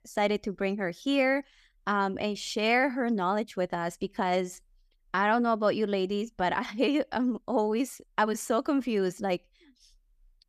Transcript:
to bring her here um, and share her knowledge with us because. I don't know about you, ladies, but I am always—I was so confused. Like,